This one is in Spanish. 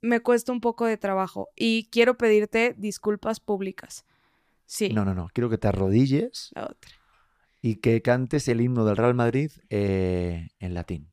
me cuesta un poco de trabajo y quiero pedirte disculpas públicas. Sí. No, no, no, quiero que te arrodilles la otra. y que cantes el himno del Real Madrid eh, en latín.